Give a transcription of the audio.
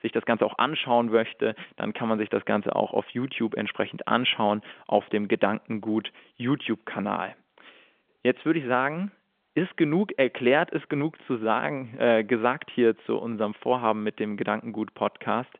sich das Ganze auch anschauen möchte, dann kann man sich das Ganze auch auf YouTube entsprechend anschauen auf dem Gedankengut YouTube Kanal. Jetzt würde ich sagen, ist genug erklärt, ist genug zu sagen äh, gesagt hier zu unserem Vorhaben mit dem Gedankengut Podcast.